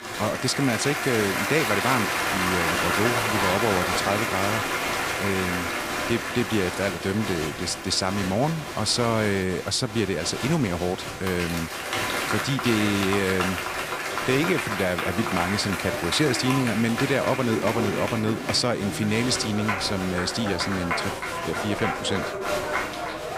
Øhm, og det skal man altså ikke... Øh, I dag var det varmt i, i Bordeaux. Vi var oppe over de 30 grader. Øhm, det, det bliver efter alt at dømme det, det, det samme i morgen. Og så, øh, og så bliver det altså endnu mere hårdt. Øh, fordi det... Øh, det er ikke, fordi der er vildt mange sådan kategoriserede stigninger, men det der op og ned, op og ned, op og ned, og så en finale stigning, som stiger sådan en 4-5%,